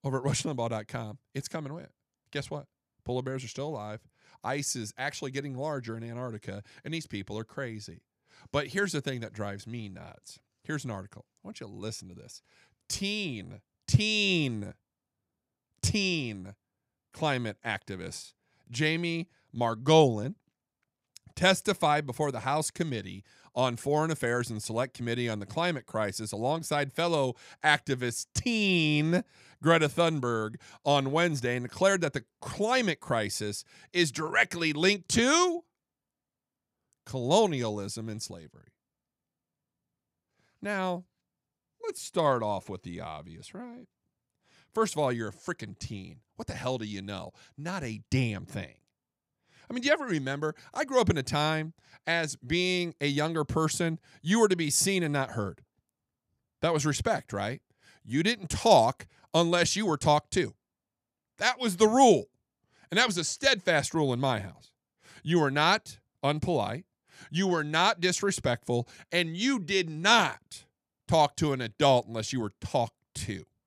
over at rushlimbaugh.com. It's coming with. Guess what? Polar bears are still alive. Ice is actually getting larger in Antarctica, and these people are crazy. But here's the thing that drives me nuts here's an article i want you to listen to this teen teen teen climate activists jamie margolin testified before the house committee on foreign affairs and select committee on the climate crisis alongside fellow activist teen greta thunberg on wednesday and declared that the climate crisis is directly linked to colonialism and slavery now, let's start off with the obvious, right? First of all, you're a freaking teen. What the hell do you know? Not a damn thing. I mean, do you ever remember? I grew up in a time as being a younger person, you were to be seen and not heard. That was respect, right? You didn't talk unless you were talked to. That was the rule. And that was a steadfast rule in my house. You are not unpolite you were not disrespectful and you did not talk to an adult unless you were talked to